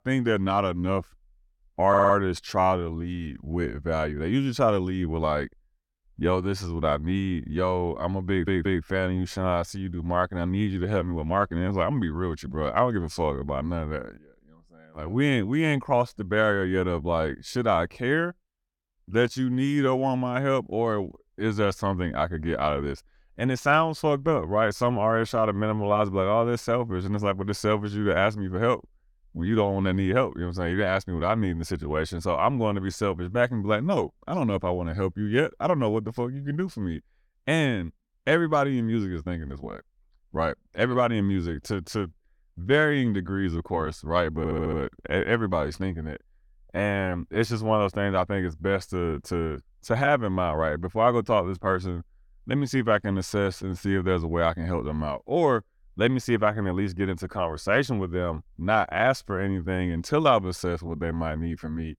think that not enough artists try to lead with value. They usually try to lead with, like, yo, this is what I need. Yo, I'm a big fan of you, Sean. I see you do marketing. I need you to help me with marketing. It's like, I'm going to be real with you, bro. I don't give a fuck about none of that. Yeah, you know what I'm saying? Like, like yeah. we ain't we ain't crossed the barrier yet of, like, should I care that you need or want my help or. Is there something I could get out of this? And it sounds fucked up, right? Some artists try to minimalize, but like, oh, this selfish. And it's like, but well, it's selfish. You to ask me for help when well, you don't want to need help. You know what I'm saying? You didn't ask me what I need in the situation. So I'm going to be selfish back and be like, no, I don't know if I want to help you yet. I don't know what the fuck you can do for me. And everybody in music is thinking this way, right? Everybody in music to, to varying degrees, of course, right? But everybody's thinking it. And it's just one of those things I think it's best to, to, to have in mind, right? Before I go talk to this person, let me see if I can assess and see if there's a way I can help them out. Or let me see if I can at least get into conversation with them, not ask for anything until I've assessed what they might need from me.